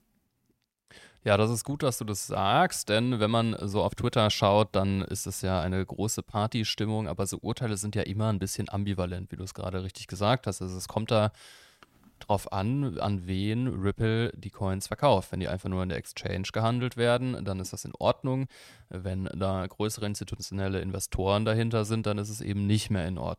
Ja, das ist gut, dass du das sagst, denn wenn man so auf Twitter schaut, dann ist es ja eine große Partystimmung, aber so Urteile sind ja immer ein bisschen ambivalent, wie du es gerade richtig gesagt hast. Also es kommt da an, an wen Ripple die Coins verkauft. Wenn die einfach nur in der Exchange gehandelt werden, dann ist das in Ordnung. Wenn da größere institutionelle Investoren dahinter sind, dann ist es eben nicht mehr in